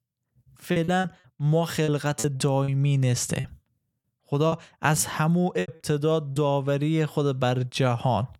فعلا ما خلقت دائمی نیستیم خدا از همو ابتدا داوری خود بر جهان